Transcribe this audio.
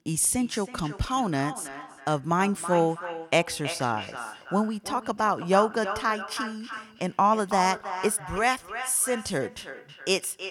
essential components of mindful Exercise. When we talk about yoga, Tai Chi, and all of that, it's breath centered. It's